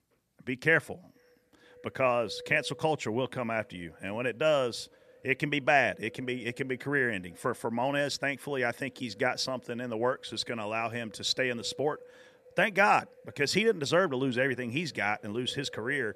Be careful because cancel culture will come after you. And when it does it can be bad. It can be it can be career ending. For for Monez, thankfully, I think he's got something in the works that's gonna allow him to stay in the sport. Thank God, because he didn't deserve to lose everything he's got and lose his career